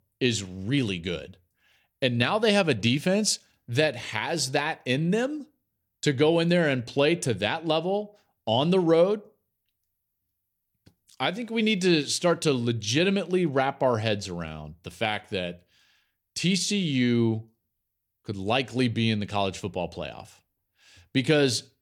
is really good. And now they have a defense that has that in them to go in there and play to that level on the road. I think we need to start to legitimately wrap our heads around the fact that TCU could likely be in the college football playoff because